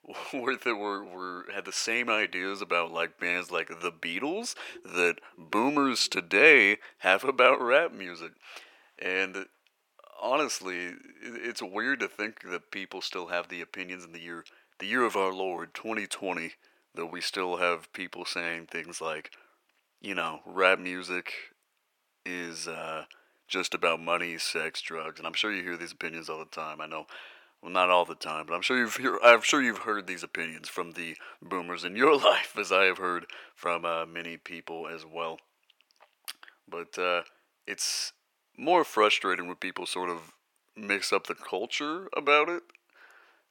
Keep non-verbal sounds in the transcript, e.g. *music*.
that *laughs* were, we're, we're had the same ideas about like bands like the Beatles that boomers today have about rap music, and honestly, it's weird to think that people still have the opinions in the year the year of our Lord 2020 that we still have people saying things like, you know, rap music is. Uh, just about money sex drugs and I'm sure you hear these opinions all the time I know well not all the time but I'm sure you've hear, I'm sure you've heard these opinions from the boomers in your life as I have heard from uh, many people as well but uh, it's more frustrating when people sort of mix up the culture about it